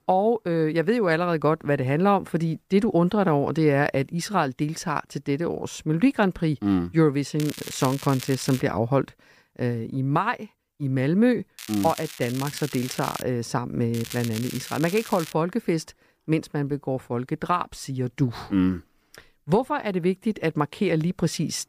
og øh, jeg ved jo allerede godt, hvad det handler om, fordi det, du undrer dig over, det er, at Israel deltager til dette års Melodi Grand Prix mm. Eurovision Song Contest, som bliver afholdt øh, i maj i Malmø, mm. og at Danmark så deltager øh, sammen med blandt andet Israel. Man kan ikke holde folkefest, mens man begår folkedrab, siger du. Mm. Hvorfor er det vigtigt at markere lige præcis